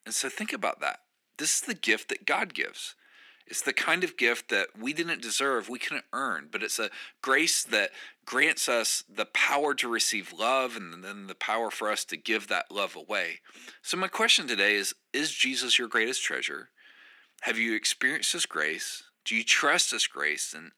And so, think about that. This is the gift that God gives. It's the kind of gift that we didn't deserve, we couldn't earn, but it's a grace that grants us the power to receive love and then the power for us to give that love away. So, my question today is Is Jesus your greatest treasure? Have you experienced his grace? Do you trust his grace? And